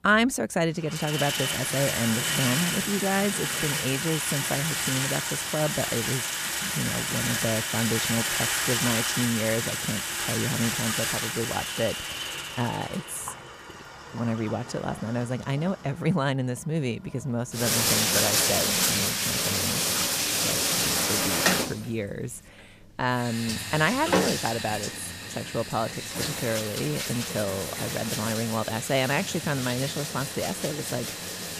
I'm so excited to get to talk about this essay and this film with you guys. It's been ages since I had seen The Breakfast Club, but it was, you know, one of the foundational texts of my teen years. I can't tell you how many times I probably watched it. Uh, it's when I rewatched it last night, I was like, I know every line in this movie because most of them were things that I said amongst my friends. Like beat for beat for years. Um, and I hadn't really thought about its sexual politics particularly until I read the Molly Ringwald essay. And I actually found that my initial response to the essay was like,